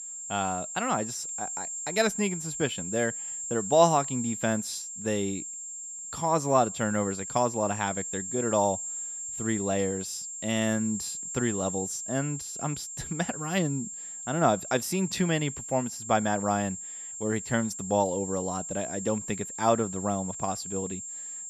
Uh, I don't know. I just I I, I got a sneaking suspicion they're they're ball hawking defense. They cause a lot of turnovers. They cause a lot of havoc. They're good at all three layers and three levels. And I'm Matt Ryan. I don't know. I've I've seen too many performances by Matt Ryan where he turns the ball over a lot that I, I don't think it's out of the realm of possibility